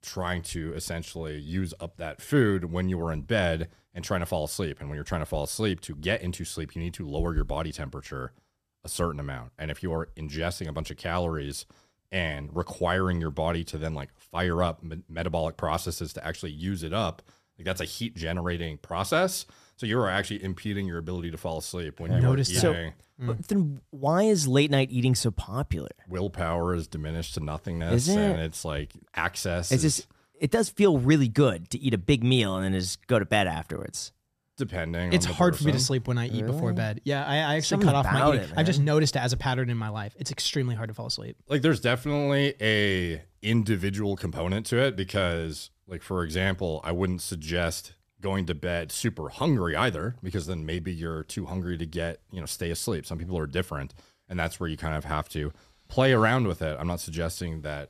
trying to essentially use up that food when you were in bed and trying to fall asleep and when you're trying to fall asleep to get into sleep you need to lower your body temperature a certain amount and if you are ingesting a bunch of calories and requiring your body to then like fire up m- metabolic processes to actually use it up like that's a heat generating process so you are actually impeding your ability to fall asleep when I you are eating that. Mm. But then, why is late night eating so popular? Willpower is diminished to nothingness, Isn't and it? it's like access. It's is just, it does feel really good to eat a big meal and then just go to bed afterwards. Depending, it's on hard person. for me to sleep when I really? eat before bed. Yeah, I, I actually to cut, cut off my eating. i just noticed it as a pattern in my life. It's extremely hard to fall asleep. Like, there's definitely a individual component to it because, like, for example, I wouldn't suggest. Going to bed super hungry, either because then maybe you're too hungry to get, you know, stay asleep. Some people are different, and that's where you kind of have to play around with it. I'm not suggesting that